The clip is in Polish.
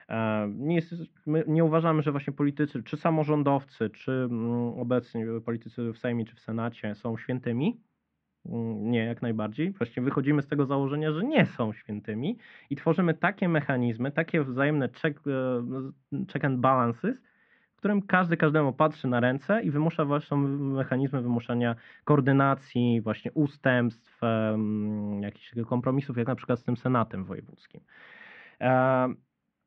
Nie, jest, my nie uważamy, że właśnie politycy, czy samorządowcy, czy obecni politycy w Sejmie, czy w Senacie są świętymi, nie, jak najbardziej. Właśnie wychodzimy z tego założenia, że nie są świętymi i tworzymy takie mechanizmy, takie wzajemne check, check and balances, w którym każdy każdemu patrzy na ręce i wymusza właśnie mechanizmy wymuszania koordynacji, właśnie ustępstw, jakichś kompromisów, jak na przykład z tym Senatem Wojewódzkim.